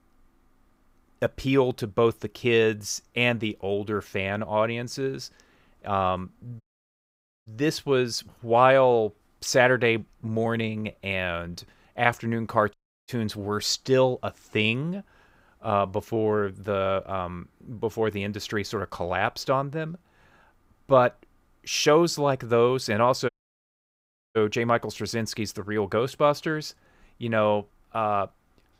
appeal to both the kids and the older fan audiences. Um this was while Saturday morning and afternoon cartoons were still a thing uh, before the um, before the industry sort of collapsed on them. But shows like those, and also Jay Michael Straczynski's The Real Ghostbusters, you know,, uh,